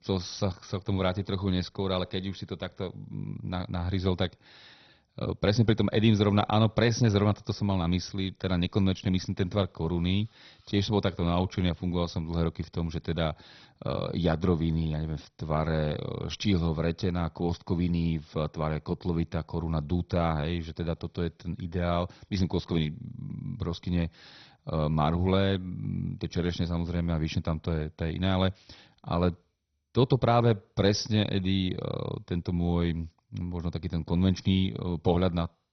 co sa, sa k tomu vráti trochu neskôr, ale keď už si to takto na, nahryzol, tak Presne pri tom Edim zrovna, áno, presne zrovna toto som mal na mysli, teda nekonvenčne myslím ten tvar koruny, tiež som bol takto naučený a fungoval som dlhé roky v tom, že teda jadroviny, ja neviem, v tvare štíhlo v na kôstkoviny v tvare kotlovita koruna dúta, hej, že teda toto je ten ideál, myslím kôstkoviny v roskine marhule tie čerešne samozrejme a vyššie tam to je, to je iné, ale, ale toto práve presne Edi, tento môj možno taký ten konvenčný pohľad na